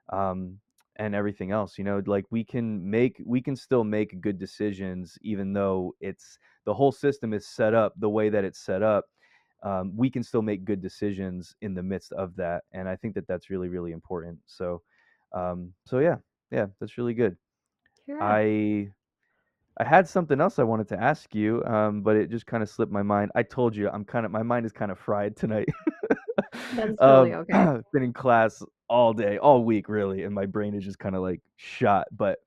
um, and everything else, you know, like we can make, we can still make good decisions, even though it's the whole system is set up the way that it's set up. Um, we can still make good decisions in the midst of that, and I think that that's really, really important. So, um, so yeah, yeah, that's really good. Okay. I, I had something else I wanted to ask you, um, but it just kind of slipped my mind. I told you I'm kind of my mind is kind of fried tonight. that's totally um, okay. been in class all day all week really and my brain is just kind of like shot but